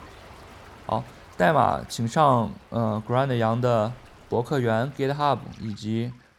好，代码请上呃 Grand Yang 的博客园、GitHub 以及